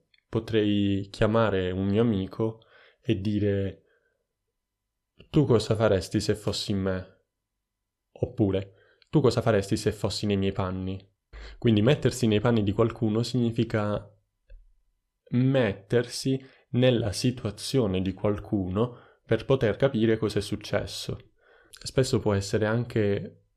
potrei chiamare un mio amico e dire tu cosa faresti se fossi me? Oppure, tu cosa faresti se fossi nei miei panni? Quindi mettersi nei panni di qualcuno significa mettersi nella situazione di qualcuno per poter capire cosa è successo. Spesso può essere anche